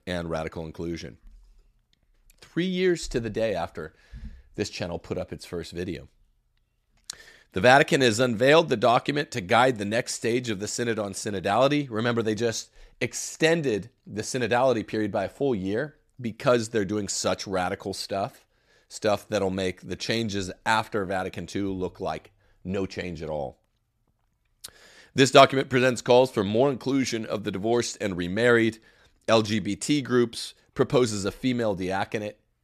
and radical inclusion. Three years to the day after this channel put up its first video. The Vatican has unveiled the document to guide the next stage of the Synod on Synodality. Remember, they just extended the synodality period by a full year because they're doing such radical stuff, stuff that'll make the changes after Vatican II look like no change at all. This document presents calls for more inclusion of the divorced and remarried LGBT groups, proposes a female diaconate.